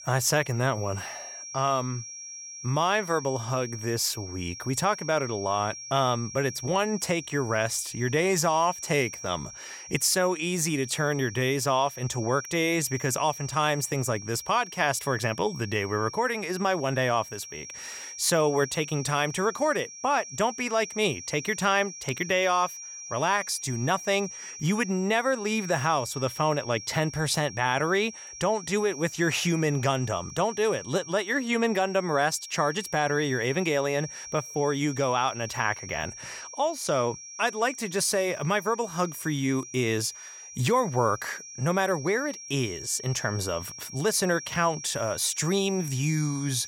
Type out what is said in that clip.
I second that one. Um my verbal hug this week. We talk about it a lot, um, but it's one take your rest. Your days off, take them. It's so easy to turn your days off into work days because oftentimes things like this podcast, for example, the day we're recording is my one day off this week. So we're taking time to record it, but don't be like me. Take your time, take your day off relax do nothing you would never leave the house with a phone at like 10% battery don't do it with your human gundam don't do it let, let your human gundam rest charge its battery your evangelion before you go out and attack again also i'd like to just say my verbal hug for you is your work no matter where it is in terms of listener count uh, stream views